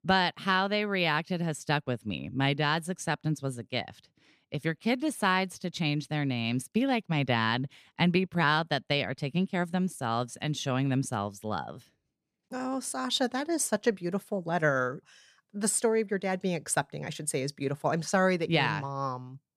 But how they reacted has stuck with me. My dad's acceptance was a gift. If your kid decides to change their names, be like my dad and be proud that they are taking care of themselves and showing themselves love. Oh, Sasha, that is such a beautiful letter. The story of your dad being accepting, I should say, is beautiful. I'm sorry that yeah. your mom.